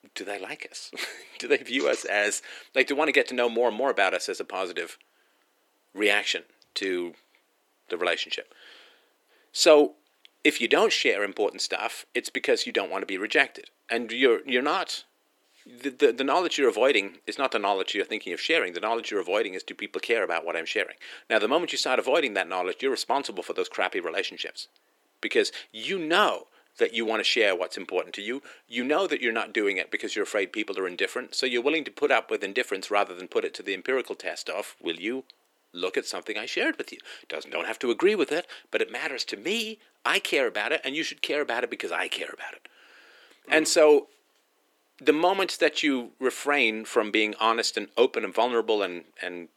Do they like us? do they view us as like? Do they want to get to know more and more about us as a positive reaction to the relationship? So, if you don't share important stuff, it's because you don't want to be rejected, and you're you're not. The, the The knowledge you're avoiding is not the knowledge you're thinking of sharing. the knowledge you're avoiding is do people care about what I'm sharing now the moment you start avoiding that knowledge, you're responsible for those crappy relationships because you know that you want to share what's important to you. You know that you're not doing it because you're afraid people are indifferent, so you're willing to put up with indifference rather than put it to the empirical test of, will you look at something I shared with you doesn't don't have to agree with it, but it matters to me. I care about it, and you should care about it because I care about it mm-hmm. and so the moment that you refrain from being honest and open and vulnerable and, and